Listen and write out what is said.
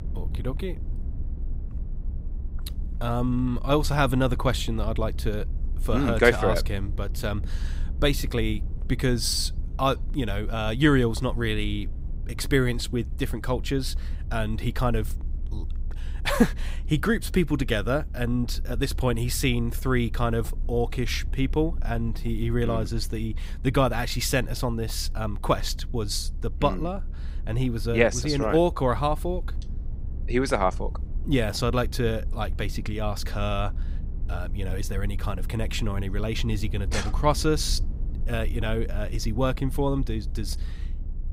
Okie dokie. um i also have another question that i'd like to for mm, her go to for ask it. him but um basically because i you know uh, uriel's not really experienced with different cultures and he kind of he groups people together, and at this point, he's seen three kind of orcish people, and he, he realizes mm. the the guy that actually sent us on this um, quest was the butler, mm. and he was a yes, was he an right. orc or a half orc? He was a half orc. Yeah. So I'd like to like basically ask her, um, you know, is there any kind of connection or any relation? Is he going to double cross us? Uh, you know, uh, is he working for them? Does, does